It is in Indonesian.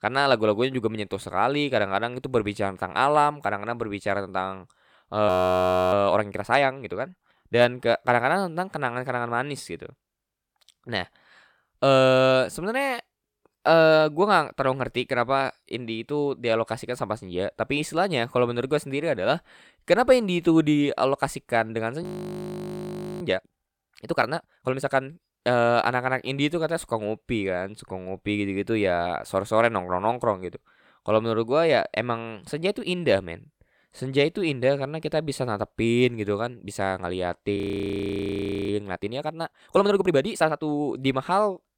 Karena lagu-lagunya juga menyentuh sekali. Kadang-kadang itu berbicara tentang alam, kadang-kadang berbicara tentang uh, orang yang kita sayang gitu kan. Dan ke, kadang-kadang tentang kenangan-kenangan manis gitu. Nah, eh uh, sebenarnya eh uh, gue gak terlalu ngerti kenapa indie itu dialokasikan sama Senja Tapi istilahnya kalau menurut gue sendiri adalah Kenapa indie itu dialokasikan dengan Senja Itu karena kalau misalkan uh, anak-anak indie itu katanya suka ngopi kan Suka ngopi gitu-gitu ya sore-sore nongkrong-nongkrong gitu Kalau menurut gue ya emang Senja itu indah men Senja itu indah karena kita bisa natepin gitu kan Bisa ngeliatin, ngeliatin ya karena Kalau menurut gue pribadi salah satu di mahal